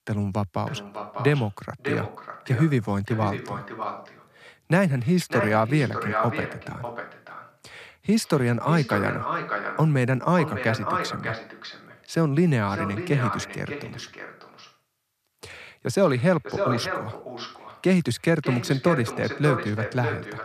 demokratia ja hyvinvointivaltio. Näinhän historiaa vieläkin opetetaan. Historian aikajana on meidän aikakäsityksemme. Se on lineaarinen kehityskertomus. Ja se oli helppo uskoa. Kehityskertomuksen todisteet löytyivät läheltä.